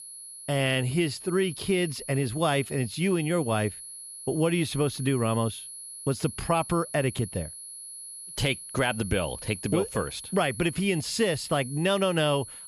and his three kids and his wife, and it's you and your wife, but what are you supposed to do, Ramos? What's the proper etiquette there? Take, grab the bill. Take the bill what? first, right? But if he insists, like, no, no, no,